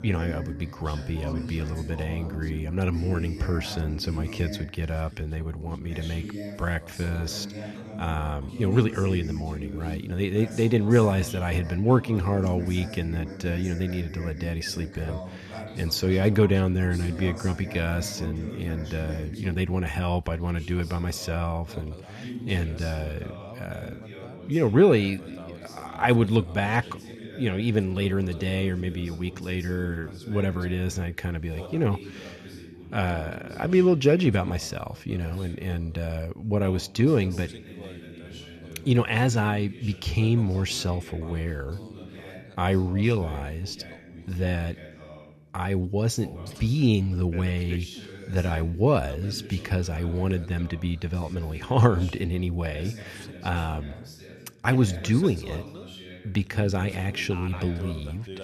uh, you know, I, I would be grumpy. I would be a little bit angry. I'm not a morning person. So my kids would get up and they would want me to make breakfast, um, you know, really early in the morning, right? You know, they, they, they didn't realize that I had been working hard all week and that, uh, you know, they needed to let daddy sleep in and so yeah i'd go down there and i'd be a grumpy gus and and uh you know they'd want to help i'd want to do it by myself and and uh uh you know really i would look back you know even later in the day or maybe a week later or whatever it is and i'd kind of be like you know uh i'd be a little judgy about myself you know and and uh what i was doing but you know as i became more self aware i realized that I wasn't being the way that I was because I wanted them to be developmentally harmed in any way. Um, I was doing it because I actually believed